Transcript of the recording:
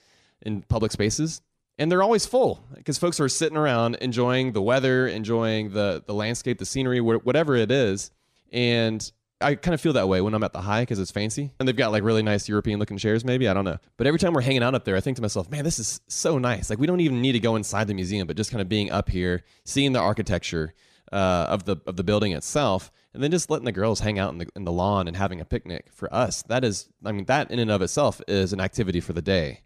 in public spaces and they're always full because folks are sitting around enjoying the weather, enjoying the, the landscape, the scenery, wh- whatever it is. And I kind of feel that way when I'm at the high because it's fancy and they've got like really nice European looking chairs. Maybe I don't know. But every time we're hanging out up there, I think to myself, man, this is so nice. Like we don't even need to go inside the museum, but just kind of being up here, seeing the architecture uh, of the of the building itself, and then just letting the girls hang out in the, in the lawn and having a picnic for us. That is, I mean, that in and of itself is an activity for the day.